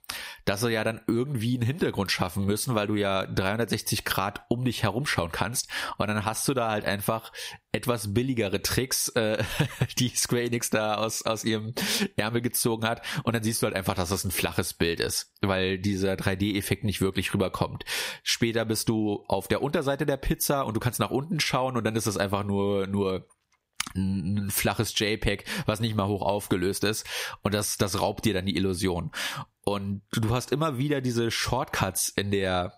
dass wir ja dann irgendwie einen Hintergrund schaffen müssen, weil du ja 360 Grad um dich herum schauen kannst. Und dann hast du da halt einfach etwas billigere Tricks, die Square Enix da aus, aus ihrem Ärmel gezogen hat. Und dann siehst du halt einfach, dass das ein flaches Bild ist, weil dieser 3D-Effekt nicht wirklich rüberkommt. Später bist du auf der Unterseite der Pizza und du kannst nach unten schauen und dann ist es einfach nur, nur ein flaches JPEG, was nicht mal hoch aufgelöst ist. Und das, das raubt dir dann die Illusion. Und du hast immer wieder diese Shortcuts in der